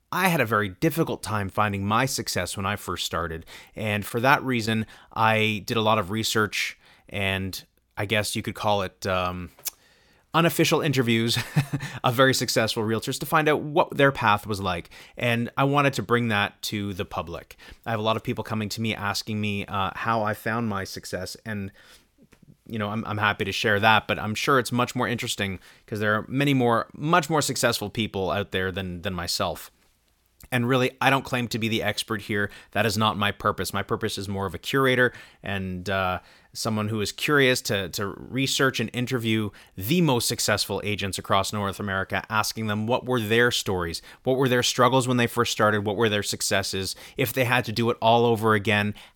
I had a very difficult time finding my success when I first started. And for that reason, I did a lot of research, and I guess you could call it. Um, unofficial interviews of very successful realtors to find out what their path was like and I wanted to bring that to the public I have a lot of people coming to me asking me uh, how I found my success and you know I'm, I'm happy to share that but I'm sure it's much more interesting because there are many more much more successful people out there than than myself and really I don't claim to be the expert here that is not my purpose my purpose is more of a curator and uh Someone who is curious to, to research and interview the most successful agents across North America, asking them what were their stories? What were their struggles when they first started? What were their successes? If they had to do it all over again,